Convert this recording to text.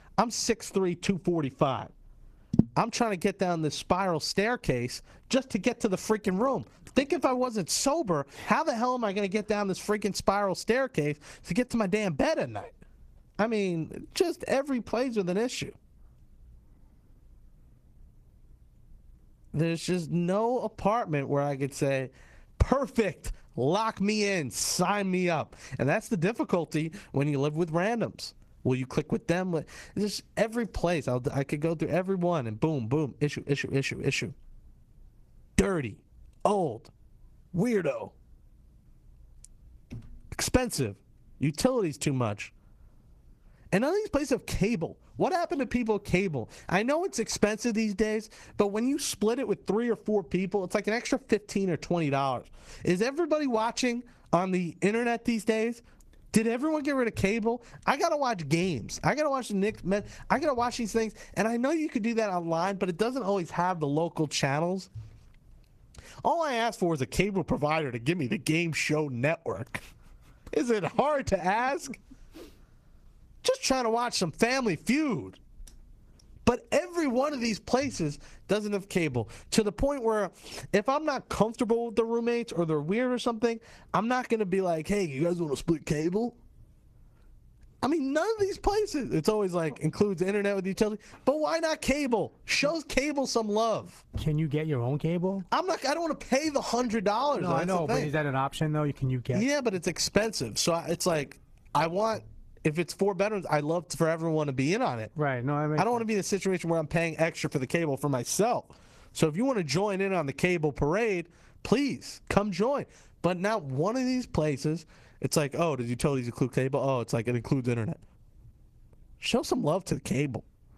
I'm six three two forty five. I'm trying to get down this spiral staircase just to get to the freaking room. Think if I wasn't sober, how the hell am I gonna get down this freaking spiral staircase to get to my damn bed at night? I mean, just every place with an issue. There's just no apartment where I could say, perfect, lock me in, sign me up. And that's the difficulty when you live with randoms. Will you click with them? It's just every place, I'll, I could go through every one and boom, boom, issue, issue, issue, issue. Dirty, old, weirdo, expensive, utilities too much. And none of these places have cable. What happened to people with cable? I know it's expensive these days, but when you split it with 3 or 4 people, it's like an extra $15 or $20. Is everybody watching on the internet these days? Did everyone get rid of cable? I got to watch games. I got to watch the Nick, I got to watch these things, and I know you could do that online, but it doesn't always have the local channels. All I asked for is a cable provider to give me the game show network. Is it hard to ask? just trying to watch some family feud but every one of these places doesn't have cable to the point where if i'm not comfortable with the roommates or they're weird or something i'm not gonna be like hey you guys want to split cable i mean none of these places it's always like includes the internet with each other but why not cable shows cable some love can you get your own cable i'm not i don't wanna pay the hundred dollars no, no, i know but thing. is that an option though you can you get yeah but it's expensive so I, it's like i want if it's four bedrooms, I love for everyone to be in on it. Right. No, I mean, I don't want to be in a situation where I'm paying extra for the cable for myself. So if you want to join in on the cable parade, please come join. But not one of these places. It's like, oh, did you tell these include cable? Oh, it's like it includes internet. Show some love to the cable.